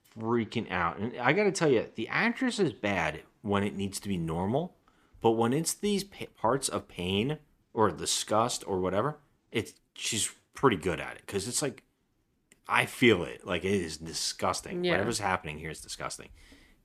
freaking out and i gotta tell you the actress is bad when it needs to be normal but when it's these p- parts of pain or the disgust or whatever it's she's pretty good at it because it's like i feel it like it is disgusting yeah. whatever's happening here is disgusting